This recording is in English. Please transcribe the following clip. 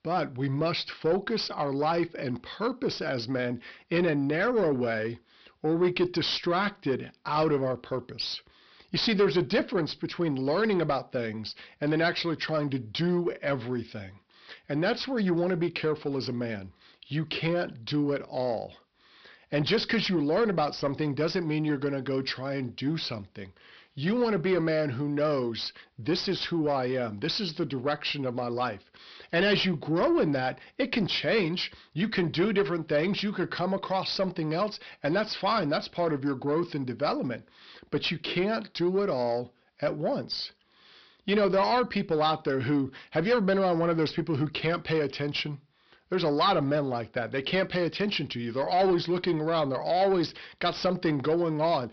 But we must focus our life and purpose as men in a narrow way, or we get distracted out of our purpose. You see, there's a difference between learning about things and then actually trying to do everything. And that's where you want to be careful as a man, you can't do it all. And just because you learn about something doesn't mean you're gonna go try and do something. You wanna be a man who knows this is who I am, this is the direction of my life. And as you grow in that, it can change. You can do different things, you could come across something else, and that's fine. That's part of your growth and development. But you can't do it all at once. You know, there are people out there who, have you ever been around one of those people who can't pay attention? There's a lot of men like that. They can't pay attention to you. They're always looking around. They're always got something going on.